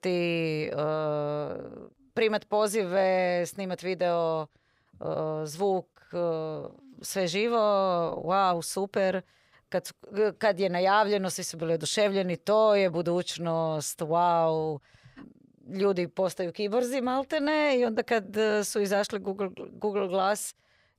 uh, primat primati pozive, Snimat video zvuk, sve živo, wow, super. Kad, su, kad je najavljeno svi su bili oduševljeni, to je budućnost, wow. Ljudi postaju kiborzi maltene i onda kad su izašli Google, Google Glass,